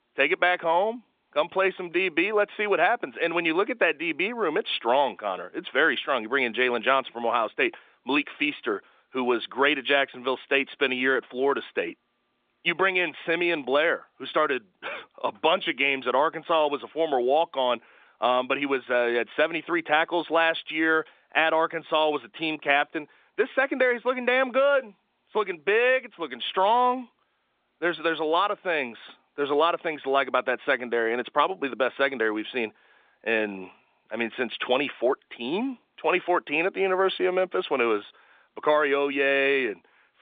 take it back home Come play some DB. Let's see what happens. And when you look at that DB room, it's strong, Connor. It's very strong. You bring in Jalen Johnson from Ohio State, Malik Feaster, who was great at Jacksonville State, spent a year at Florida State. You bring in Simeon Blair, who started a bunch of games at Arkansas. Was a former walk on, um, but he was uh, he had 73 tackles last year at Arkansas. Was a team captain. This secondary is looking damn good. It's looking big. It's looking strong. There's there's a lot of things. There's a lot of things to like about that secondary, and it's probably the best secondary we've seen, in I mean since 2014. 2014 at the University of Memphis, when it was Bakari Oye and